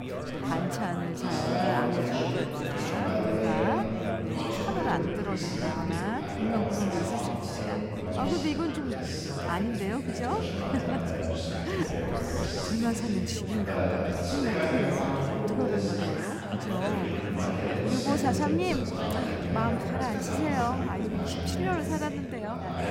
뭐, 반찬을 잘안 해준다거나, 뭔가, 네, 편을 안 들어준다거나, 분명 그런 게 있었을 겁니다. 아, 근데 이건 좀 아닌데요? 그죠? 둘만 사면 지겨울 것 같다. 그럼 어떻게 해요? 어떡하란 말이에요? 그죠? 이고사사 님. 아, 마음 가라앉히세요. 아유, 27년을 살았는데요.